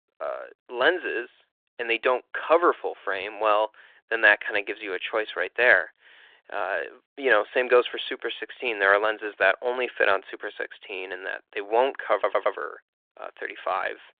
lenses and they don't cover full frame, well, then that kind of gives you a choice right there. Uh, you know same goes for super 16. there are lenses that only fit on super 16 and that they won't cover uh, 35